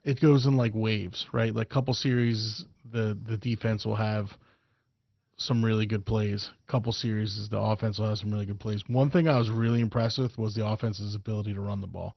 it goes in like waves, right? like couple series. The, the defense will have some really good plays. Couple series the offense will have some really good plays. One thing I was really impressed with was the offense's ability to run the ball.